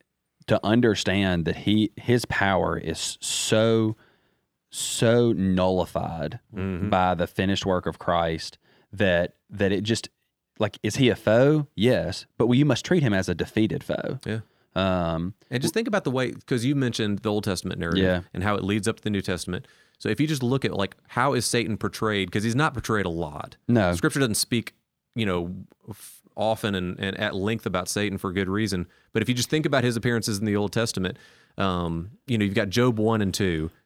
to understand that he his power is so so nullified mm-hmm. by the finished work of Christ that that it just like is he a foe? Yes, but well, you must treat him as a defeated foe. Yeah. Um, and just think about the way because you mentioned the Old Testament narrative yeah. and how it leads up to the New Testament so if you just look at like how is Satan portrayed because he's not portrayed a lot no now, scripture doesn't speak you know often and, and at length about Satan for good reason but if you just think about his appearances in the Old Testament um, you know you've got Job 1 and 2